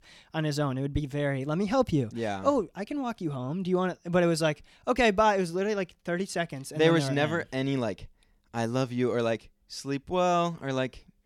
on his own, it would be very. Let me help you. Yeah. Oh, I can walk you home. Do you want? To, but it was like okay, bye. It was literally like thirty seconds. And there was never in. any like, I love you or like sleep well or like.